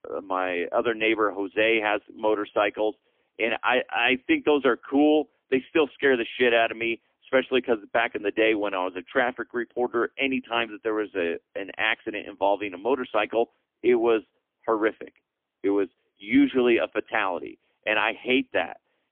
my other neighbor Jose has motorcycles. And I, I think those are cool. They still scare the shit out of me, especially cause back in the day when I was a traffic reporter, anytime that there was a an accident involving a motorcycle, it was horrific. It was, usually a fatality and i hate that